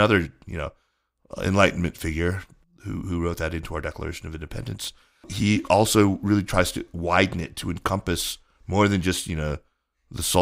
you know enlightenment figure who who wrote that into our declaration of independence he also really tries to widen it to encompass more than just you know the